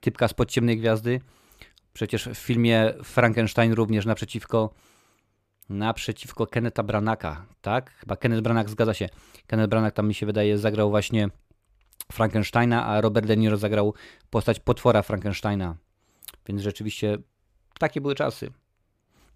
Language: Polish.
typka z podciemnej gwiazdy Przecież w filmie Frankenstein również naprzeciwko Naprzeciwko Keneta Branaka, tak? Chyba Kenneth Branak zgadza się, Kenneth Branak tam mi się wydaje Zagrał właśnie Frankensteina A Robert De Niro zagrał postać Potwora Frankensteina Więc rzeczywiście takie były czasy